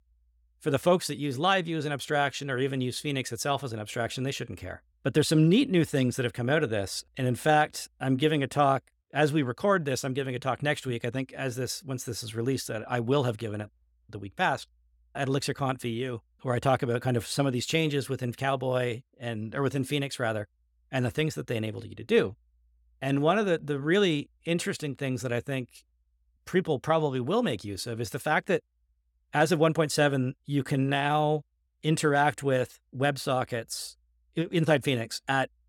for the folks that use live View as an abstraction, or even use Phoenix itself as an abstraction, they shouldn't care. But there's some neat new things that have come out of this. And in fact, I'm giving a talk as we record this. I'm giving a talk next week. I think as this, once this is released, that I will have given it the week past. At you where I talk about kind of some of these changes within Cowboy and, or within Phoenix rather, and the things that they enable you to do. And one of the the really interesting things that I think people probably will make use of is the fact that as of 1.7, you can now interact with WebSockets inside Phoenix at